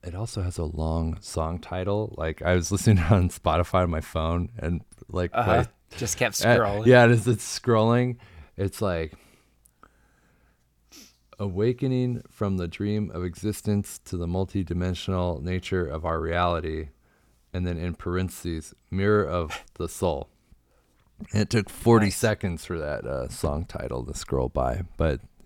it also has a long song title like i was listening to on spotify on my phone and like i uh-huh. just kept scrolling at, yeah it is, it's scrolling it's like awakening from the dream of existence to the multidimensional nature of our reality and then in parentheses mirror of the soul and it took 40 nice. seconds for that uh, song title to scroll by but